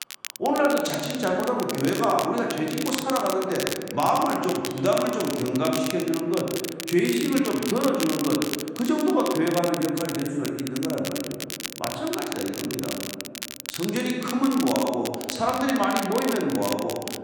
오늘날도 자칫 잘못하면 교회가 우리가 죄짓고 살아가는데 마음을 좀 부담을 좀 경감시켜 주는 것, 죄의식을 좀 덜어주는 것, 그 정도가 교회가 하는 역할이 될 수는 있는 거란 말이죠. 마찬가지다 이겁니다. 성전이 크면 뭐하고 사람들이 많이 모이면 뭐하고